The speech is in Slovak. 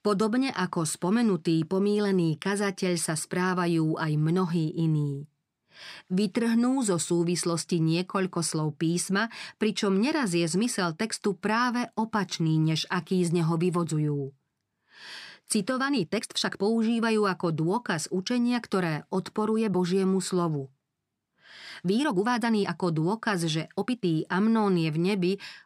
Podobne ako spomenutý pomílený kazateľ sa správajú aj mnohí iní. Vytrhnú zo súvislosti niekoľko slov písma, pričom neraz je zmysel textu práve opačný, než aký z neho vyvodzujú. Citovaný text však používajú ako dôkaz učenia, ktoré odporuje Božiemu slovu. Výrok uvádzaný ako dôkaz, že opitý Amnón je v nebi,